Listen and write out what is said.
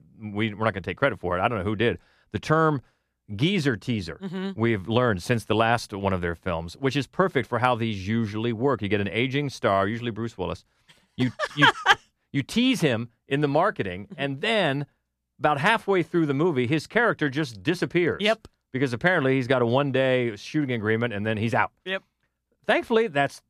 we we're not gonna take credit for it. I don't know who did. The term geezer teaser mm-hmm. we've learned since the last one of their films, which is perfect for how these usually work. You get an aging star, usually Bruce Willis, you you you tease him in the marketing, and then about halfway through the movie, his character just disappears. Yep. Because apparently he's got a one day shooting agreement and then he's out. Yep. Thankfully, that's